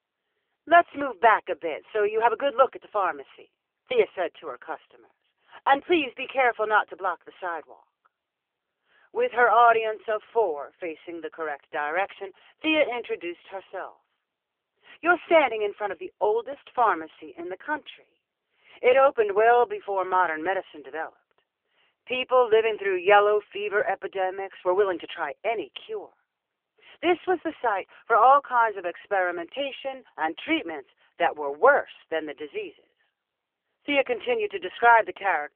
"Let's move back a bit so you have a good look at the pharmacy," Thea said to her customers, "and please be careful not to block the sidewalk. With her audience of four facing the correct direction, Thea introduced herself. You're standing in front of the oldest pharmacy in the country. It opened well before modern medicine developed. People living through yellow fever epidemics were willing to try any cure. This was the site for all kinds of experimentation and treatments that were worse than the diseases. Thea continued to describe the